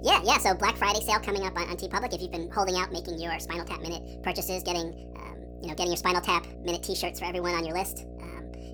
Yeah, yeah. So Black Friday sale coming up on on T Public. If you've been holding out, making your Spinal Tap Minute purchases, getting, um, you know, getting your Spinal Tap Minute T shirts for everyone on your list, um,